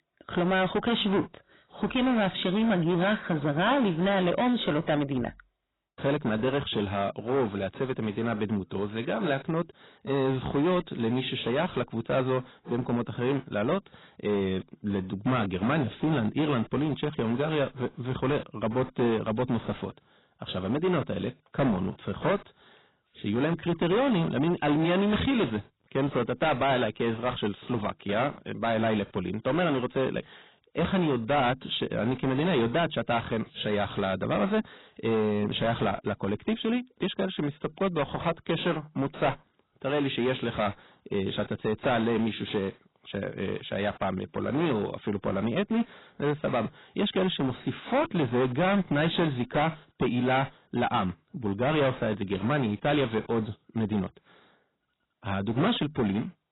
כלומר, חוקי שבות. חוקים המאפשרים הגירה חזרה לבני הלאום של אותה מדינה. חלק מהדרך של הרוב לעצב את המדינה בדמותו זה גם להקנות אה, זכויות למי ששייך לקבוצה הזו במקומות אחרים לעלות, אה, לדוגמה, גרמניה, פינלנד, אירלנד, פולין, צ'כיה, הונגריה וכולי, רבות, אה, רבות נוספות. עכשיו, המדינות האלה כמונו צריכות שיהיו להן קריטריונים להאמין על מי אני מכיל את זה. כן, זאת אומרת, אתה בא אליי כאזרח של סלובקיה, בא אליי לפולין, אתה אומר, אני רוצה... איך אני יודעת, אני כמדינה יודעת שאתה אכן שייך לדבר הזה, שייך לקולקטיב שלי? יש כאלה שמסתפקות בהוכחת קשר מוצא. תראה לי שיש לך, שאתה צאצא למישהו שהיה פעם פולני או אפילו פולני אתני, וזה סבבה. יש כאלה שמוסיפות לזה גם תנאי של זיקה פעילה לעם. בולגריה עושה את זה, גרמניה, איטליה ועוד מדינות. הדוגמה של פולין,